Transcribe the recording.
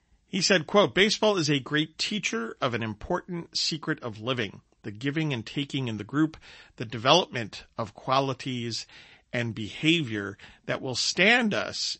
He said, quote, Baseball is a great teacher of an important secret of living. The giving and taking in the group, the development of qualities and behavior that will stand us